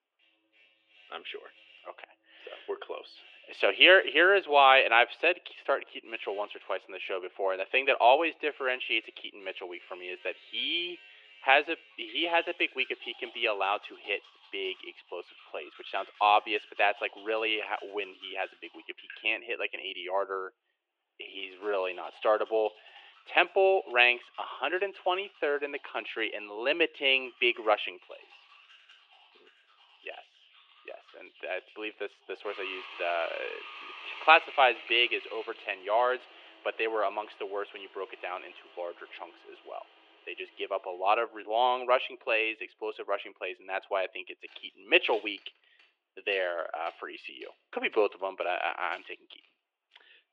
I'm sure. Okay. So we're close. So here here is why, and I've said start Keaton Mitchell once or twice in the show before. And the thing that always differentiates a Keaton Mitchell week for me is that he has a he has a big week if he can be allowed to hit big explosive plays which sounds obvious but that's like really ha- when he has a big week if he can't hit like an 80 yarder he's really not startable temple ranks 123rd in the country in limiting big rushing plays yes yes and i believe this the source i used uh classifies big as over 10 yards but they were amongst the worst when you broke it down into larger chunks as well they just give up a lot of long rushing plays, explosive rushing plays, and that's why I think it's a Keaton Mitchell week there uh, for ECU. Could be both of them, but I, I, I'm taking Keaton.